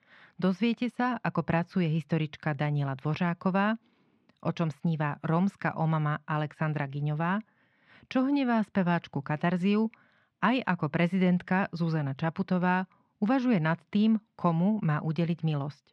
Dozviete sa, ako pracuje historička Daniela Dvořáková, o čom sníva rómska omama Alexandra Giňová, čo hnevá speváčku Katarziu, aj ako prezidentka Zuzana Čaputová uvažuje nad tým, komu má udeliť milosť.